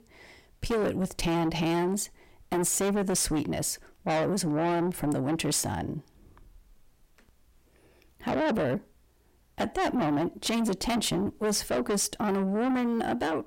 peel it with tanned hands, and savor the sweetness while it was warm from the winter sun. However, at that moment jane's attention was focused on a woman about